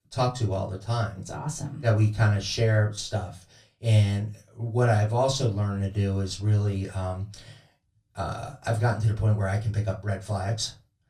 talk to all the time. It's awesome that we kind of share stuff. And what I've also learned to do is really. Um, uh, I've gotten to the point where I can pick up red flags